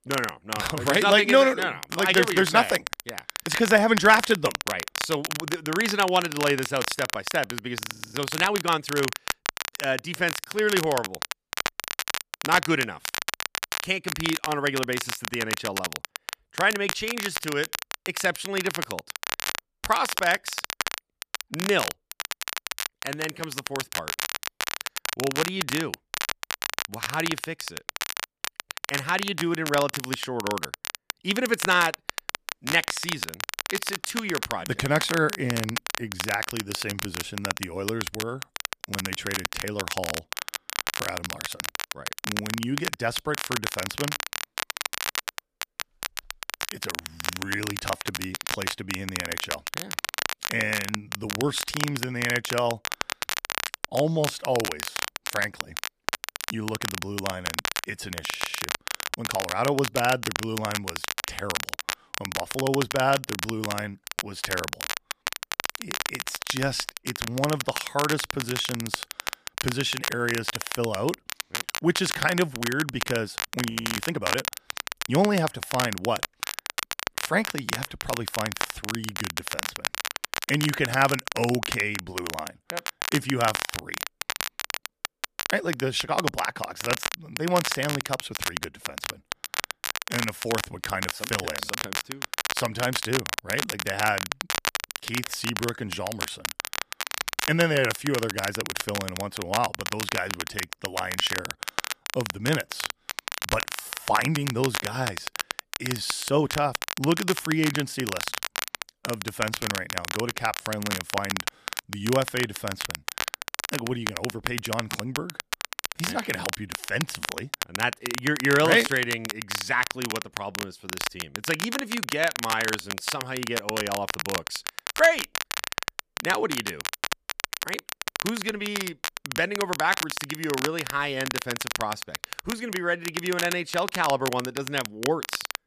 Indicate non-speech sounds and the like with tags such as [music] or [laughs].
no no no like, [laughs] right? there's like, no, no, that, no, no. no. Like, there's, there's nothing yeah it's because they haven't drafted them right so the, the reason i wanted to lay this out step by step is because so, so now we've gone through uh, defense clearly horrible not good enough can't compete on a regular basis at the NHL level. Trying to make changes to it, exceptionally difficult. Prospects, nil. And then comes the fourth part. Well, what do you do? Well, how do you fix it? And how do you do it in relatively short order? Even if it's not next season, it's a two year project. The Canucks are in exactly the same position that the Oilers were when they traded Taylor Hall for Adam Larson. Right, when you get desperate for defensemen, it's a really tough to be place to be in the NHL. Yeah, and the worst teams in the NHL almost always, frankly, you look at the blue line and it's an issue. When Colorado was bad, their blue line was terrible. When Buffalo was bad, their blue line was terrible. It's just it's one of the hardest positions, position areas to fill out. Yep. Which is kind of weird because when you think about it, you only have to find what? Frankly, you have to probably find three good defensemen. And you can have an okay blue line yep. if you have three. Right? Like the Chicago Blackhawks, that's they want Stanley Cups with three good defensemen. And a fourth would kind of sometimes, fill in. Sometimes two. Sometimes two, right? Like they had Keith Seabrook and Jalmerson. And then they had a few other guys that would fill in once in a while, but those guys would take the lion's share of the minutes. But finding those guys is so tough. Look at the free agency list of defensemen right now. Go to Cap Friendly and find the UFA defenseman. Like, what are you going to overpay John Klingberg? He's not going to help you defensively. And that you're, you're illustrating right? exactly what the problem is for this team. It's like, even if you get Myers and somehow you get OAL off the books, great. Now, what do you do? Right? Who's gonna be bending over backwards to give you a really high end defensive prospect? Who's gonna be ready to give you an NHL caliber one that doesn't have warts?